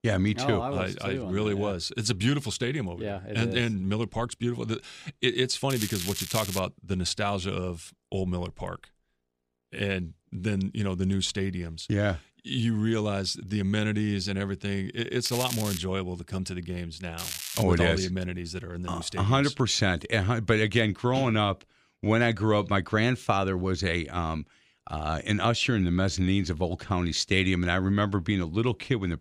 Yeah, me too. Oh, I, was I, too I really there. was. It's a beautiful stadium over yeah, there, and, and Miller Park's beautiful. The, it, it's funny because what you talk about the nostalgia of old Miller Park and then you know the new stadiums yeah you realize the amenities and everything it's a lot more enjoyable to come to the games now oh, with it all is. the amenities that are in the new uh, stadiums 100% but again growing up when i grew up my grandfather was a um uh an usher in the mezzanines of old county stadium and i remember being a little kid when the